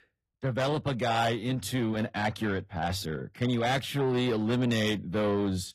develop a guy into an accurate passer? Can you actually eliminate those